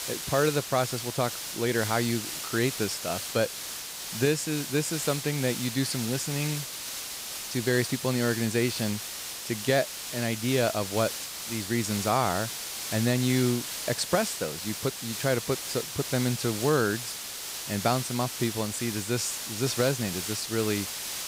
part of the process. We'll talk later how you create this stuff, but this is this is something that you do some listening to various people in the organization to get an idea of what these reasons are, and then you express those. You put you try to put put them into words, and bounce them off the people and see does this does this resonate? Is this really?